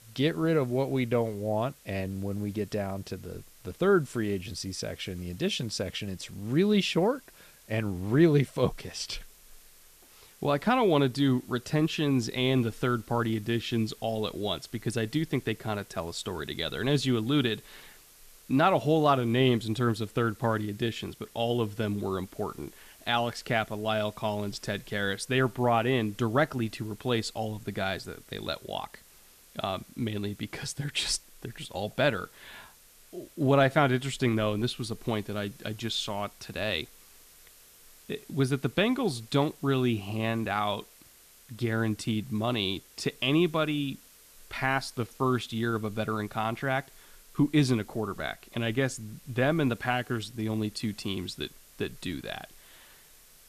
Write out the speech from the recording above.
get rid of what we don't want and when we get down to the, the third free agency section the addition section it's really short and really focused well i kind of want to do retentions and the third party additions all at once because i do think they kind of tell a story together and as you alluded not a whole lot of names in terms of third party additions, but all of them were important. Alex Kappa, Lyle Collins, Ted Karras, they are brought in directly to replace all of the guys that they let walk, uh, mainly because they're just they're just all better. What I found interesting though, and this was a point that I, I just saw today, was that the Bengals don't really hand out guaranteed money to anybody past the first year of a veteran contract who isn't a quarterback. And I guess them and the Packers, are the only two teams that that do that.